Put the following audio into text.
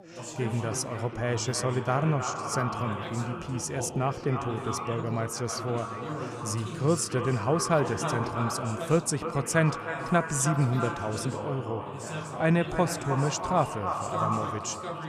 Gegen das europäische Solidarność-Zentrum ging die PiS erst nach dem Tod des Bürgermeisters vor. Sie kürzte den Haushalt des Zentrums um 40 Prozent, knapp 700.000 Euro. Eine posthume Strafe für Adamowitsch.